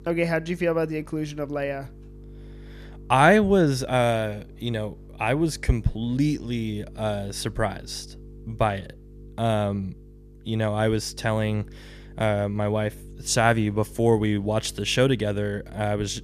okay how did you feel about the inclusion of leia i was uh you know i was completely uh surprised by it um you know, I was telling uh, my wife Savvy before we watched the show together. Uh, I was,